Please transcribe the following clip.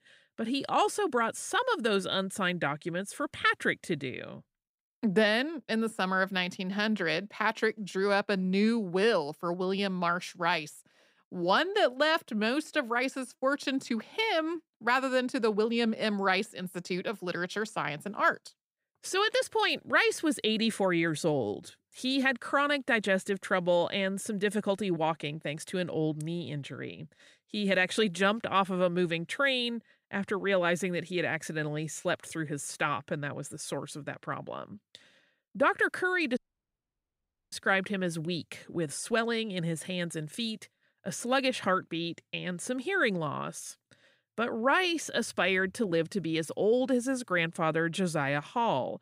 but he also brought some of those unsigned documents for Patrick to do. Then, in the summer of 1900, Patrick drew up a new will for William Marsh Rice, one that left most of Rice's fortune to him rather than to the William M. Rice Institute of Literature, Science, and Art. So at this point, Rice was 84 years old. He had chronic digestive trouble and some difficulty walking thanks to an old knee injury. He had actually jumped off of a moving train after realizing that he had accidentally slept through his stop, and that was the source of that problem. Dr. Curry described him as weak, with swelling in his hands and feet, a sluggish heartbeat, and some hearing loss. But Rice aspired to live to be as old as his grandfather, Josiah Hall,